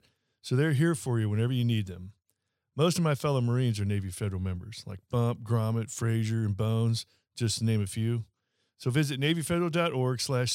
so they're here for you whenever you need them. Most of my fellow Marines are Navy Federal members, like Bump, Gromit, Frazier, and Bones, just to name a few. So visit NavyFederal.org slash